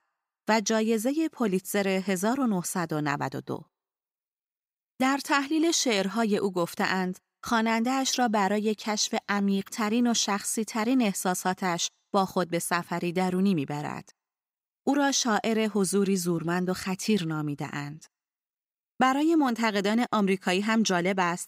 و جایزه پولیتزر 1992. در تحلیل شعرهای او گفتهاند اش را برای کشف عمیقترین و شخصی ترین احساساتش با خود به سفری درونی میبرد. او را شاعر حضوری زورمند و خطیر نامیدهاند. برای منتقدان آمریکایی هم جالب